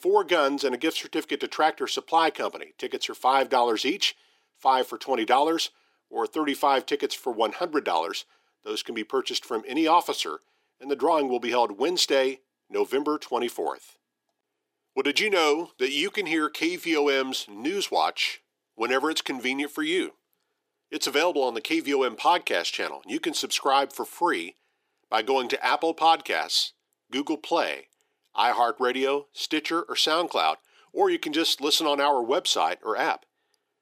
four guns and a gift certificate to Tractor Supply Company. Tickets are five dollars each. Five for twenty dollars or thirty-five tickets for one hundred dollars, those can be purchased from any officer, and the drawing will be held Wednesday, November twenty fourth. Well, did you know that you can hear KVOM's newswatch whenever it's convenient for you? It's available on the KVOM Podcast channel, and you can subscribe for free by going to Apple Podcasts, Google Play, iHeartRadio, Stitcher, or SoundCloud, or you can just listen on our website or app.